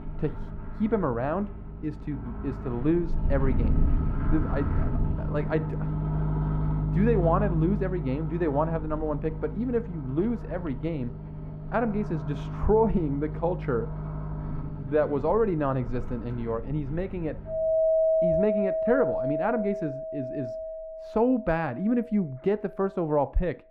to he- keep him around is to is to lose every game. The, I, I like I. I do they want to lose every game? Do they want to have the number one pick? But even if you lose every game, Adam Gase is destroying the culture that was already non-existent in New York, and he's making it—he's making it terrible. I mean, Adam Gase is—is—is is, is so bad. Even if you get the first overall pick,